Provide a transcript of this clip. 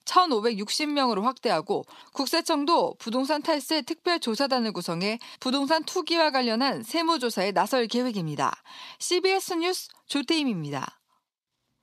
1,560명으로 확대하고 국세청도 부동산탈세특별조사단을 구성해 부동산 투기와 관련한 세무조사에 나설 계획입니다. CBS 뉴스 조태임입니다.